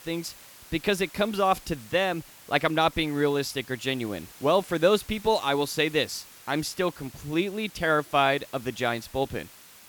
things because it comes off to them like I'm not being realistic or genuine. Well, for those people, I will say this I'm still completely terrified of the Giants bullpen.